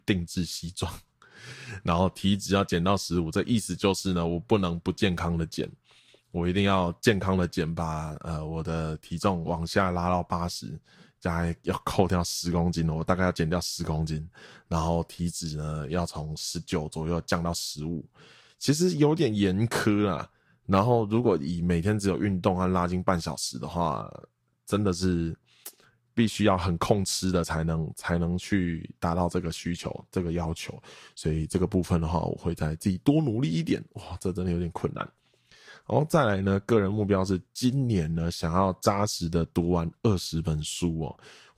定制西装。然后体脂要减到十五，这意思就是呢，我不能不健康的减，我一定要健康的减，把呃我的体重往下拉到八十，再要扣掉十公斤，我大概要减掉十公斤，然后体脂呢要从十九左右降到十五，其实有点严苛啦。然后，如果以每天只有运动和拉筋半小时的话，真的是必须要很控吃的才能才能去达到这个需求这个要求。所以这个部分的话，我会再自己多努力一点。哇，这真的有点困难。然后再来呢，个人目标是今年呢，想要扎实的读完二十本书哦。